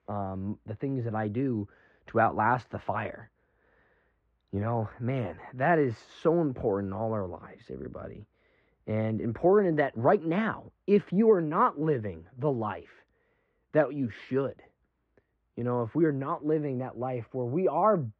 the things that I do to outlast the fire. You know, man, that is so important in all our lives, everybody and important in that right now if you are not living the life that you should you know if we are not living that life where we are